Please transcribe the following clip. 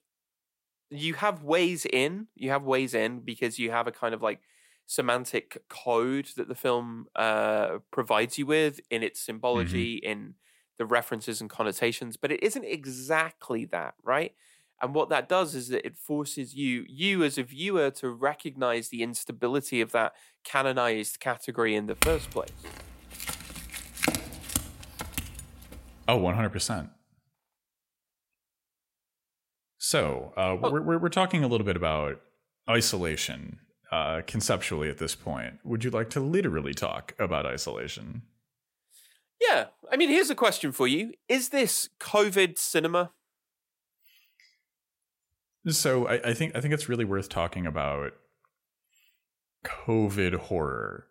you have ways in, you have ways in because you have a kind of like semantic code that the film uh, provides you with in its symbology, mm-hmm. in the references and connotations, but it isn't exactly that, right? And what that does is that it forces you, you as a viewer, to recognize the instability of that canonized category in the first place. Oh, Oh, one hundred percent. So uh, well, we're, we're we're talking a little bit about isolation uh, conceptually at this point. Would you like to literally talk about isolation? Yeah, I mean, here's a question for you: Is this COVID cinema? So I, I think I think it's really worth talking about COVID horror,